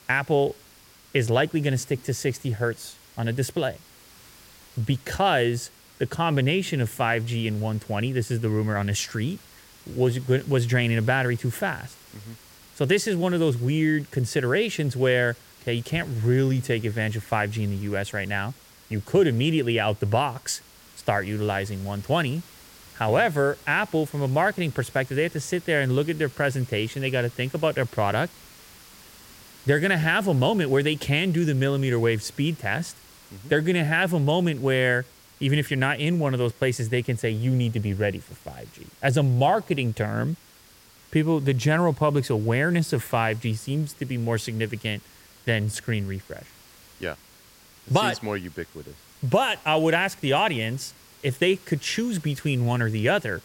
Apple is likely going to stick to sixty hertz on a display because the combination of five G and one hundred and twenty. This is the rumor on the street. Was was draining a battery too fast. Mm-hmm. So, this is one of those weird considerations where okay, you can't really take advantage of five G in the U.S. right now. You could immediately out the box start utilizing one hundred and twenty however apple from a marketing perspective they have to sit there and look at their presentation they got to think about their product they're going to have a moment where they can do the millimeter wave speed test mm-hmm. they're going to have a moment where even if you're not in one of those places they can say you need to be ready for 5g as a marketing term people the general public's awareness of 5g seems to be more significant than screen refresh yeah it's more ubiquitous but i would ask the audience if they could choose between one or the other,